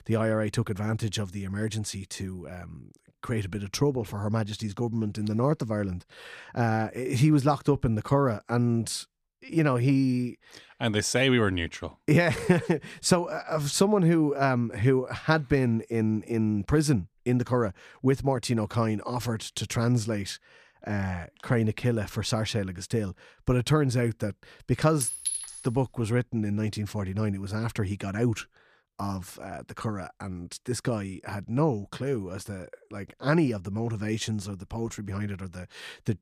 the IRA took advantage of the emergency to um, create a bit of trouble for Her Majesty's government in the north of Ireland, uh, he was locked up in the Curra. And, you know, he. And they say we were neutral. Yeah. so, uh, someone who um, who had been in, in prison in the Curra with Martino Kine offered to translate. Uh, crying a killer for Sarshaela Gasteel but it turns out that because the book was written in 1949 it was after he got out of uh, the kura and this guy had no clue as to like any of the motivations or the poetry behind it or the, the